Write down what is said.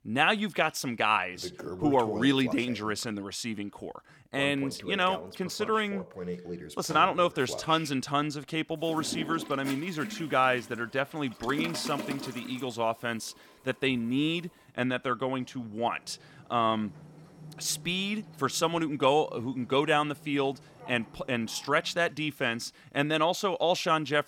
now you've got some guys who are really dangerous in the receiving core. And, you know, considering, listen, I don't know if there's tons and tons of capable receivers, but I mean, these are two guys that are definitely bringing something to the Eagles offense that they need and that they're going to want. Um, Speed for someone who can go who can go down the field and and stretch that defense, and then also Alshon